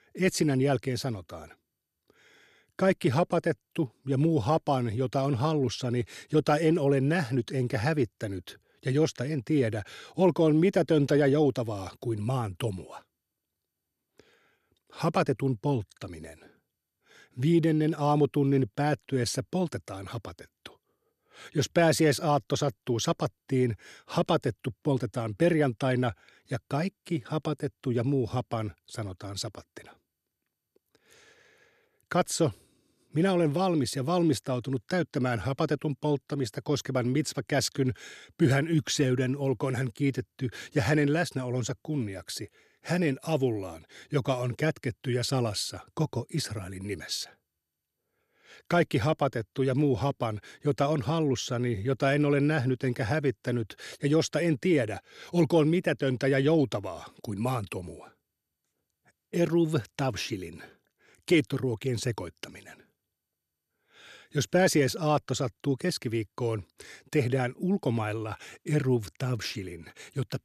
Etsinnän jälkeen sanotaan, kaikki hapatettu ja muu hapan, jota on hallussani, jota en ole nähnyt enkä hävittänyt, ja josta en tiedä, olkoon mitätöntä ja joutavaa kuin maan tomua. Hapatetun polttaminen. Viidennen aamutunnin päättyessä poltetaan hapatettu. Jos pääsiäisaatto sattuu sapattiin, hapatettu poltetaan perjantaina, ja kaikki hapatettu ja muu hapan sanotaan sapattina. Katso, minä olen valmis ja valmistautunut täyttämään hapatetun polttamista koskevan Mitzvah-käskyn, pyhän ykseyden, olkoon hän kiitetty, ja hänen läsnäolonsa kunniaksi, hänen avullaan, joka on kätketty ja salassa, koko Israelin nimessä. Kaikki hapatettu ja muu hapan, jota on hallussani, jota en ole nähnyt enkä hävittänyt, ja josta en tiedä, olkoon mitätöntä ja joutavaa kuin maantomu. Eruv tavshilin, keittoruokien sekoittaminen. Jos pääsiäisaatto sattuu keskiviikkoon, tehdään ulkomailla Eruv Tavshilin, jotta